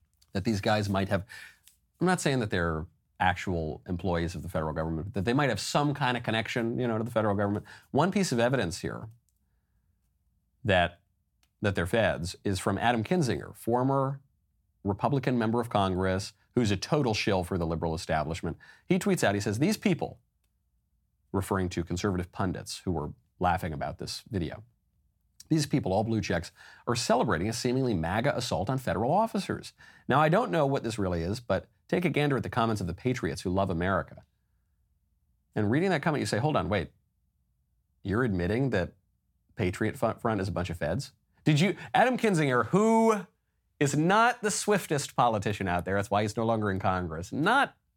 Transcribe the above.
that these guys might have. I'm not saying that they're. Actual employees of the federal government that they might have some kind of connection, you know, to the federal government. One piece of evidence here that that they're feds is from Adam Kinzinger, former Republican member of Congress, who's a total shill for the liberal establishment. He tweets out, he says, "These people, referring to conservative pundits who were laughing about this video, these people, all blue checks, are celebrating a seemingly MAGA assault on federal officers." Now I don't know what this really is, but take a gander at the comments of the patriots who love america and reading that comment you say hold on wait you're admitting that patriot front is a bunch of feds did you adam kinzinger who is not the swiftest politician out there that's why he's no longer in congress not